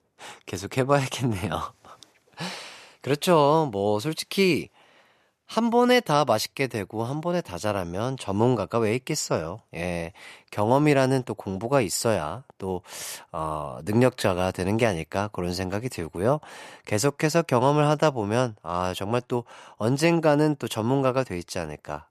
계속 해봐야겠네요. 그렇죠 뭐 솔직히... 한 번에 다 맛있게 되고 한 번에 다 잘하면 전문가가 왜 있겠어요. 예. 경험이라는 또 공부가 있어야 또 어, 능력자가 되는 게 아닐까 그런 생각이 들고요. 계속해서 경험을 하다 보면 아, 정말 또 언젠가는 또 전문가가 돼 있지 않을까?